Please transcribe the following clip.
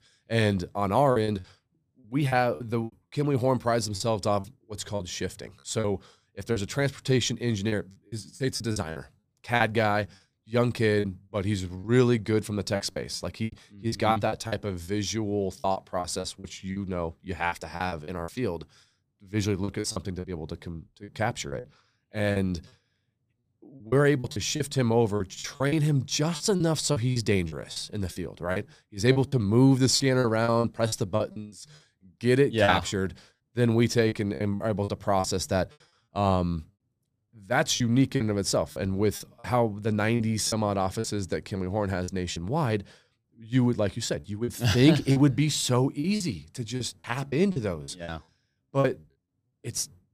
And on our end, we have the Kimley Horn prides themselves off what's called shifting. So, if there's a transportation engineer, is it, say it's a designer, CAD guy, young kid, but he's really good from the tech space. Like he, mm-hmm. he's got that type of visual thought process, which you know you have to have in our field. To visually look at something to be able to com- to capture it, and we're able to shift him over, train him just enough so he's dangerous in the field. Right, he's able to move the scanner around, press the buttons. Get it yeah. captured, then we take and, and are able to process that. Um, that's unique in and of itself. And with how the ninety some odd offices that Kimberly Horn has nationwide, you would like you said, you would think it would be so easy to just tap into those. Yeah, but it's